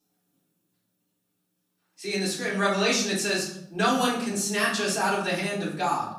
see in the scripture in revelation it says no one can snatch us out of the hand of god